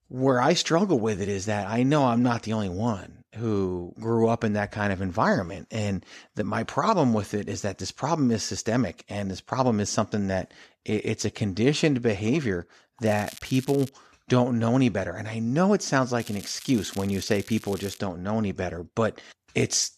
where I struggle with it is that I know I'm not the only one who grew up in that kind of environment. And that my problem with it is that this problem is systemic and this problem is something that it, it's a conditioned behavior that people don't know any better. And I know it sounds like an excuse when you say people just don't know any better, but it's